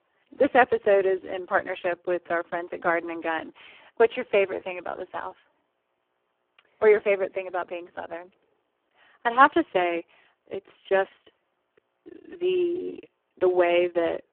This episode is in partnership with our friends at Garden and Gun. What's your favorite thing about the South, or your favorite thing about being Southern? I'd have to say it's just the the way that